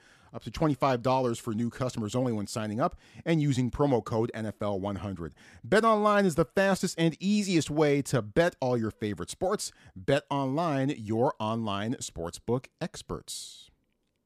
up to twenty five dollars for new customers only when signing up and using promo code NFL one hundred. BetOnline is the fastest and easiest way to bet all your favorite sports. Bet online, your online sportsbook experts.